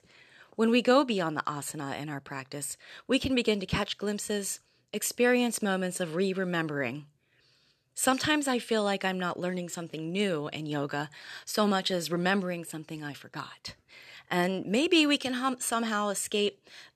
When we go beyond the asana in our practice, we can begin to catch glimpses, experience moments of re remembering. Sometimes I feel like I'm not learning something new in yoga so much as remembering something I forgot. And maybe we can hum- somehow escape